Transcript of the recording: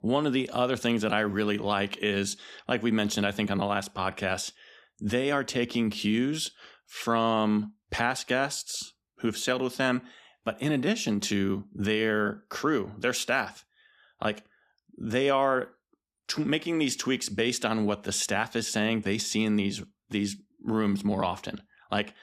One of the other things that I really like is, like we mentioned, I think on the last podcast, they are taking cues from past guests who've sailed with them. But in addition to their crew, their staff, like they are t- making these tweaks based on what the staff is saying. They see in these, these rooms more often. Like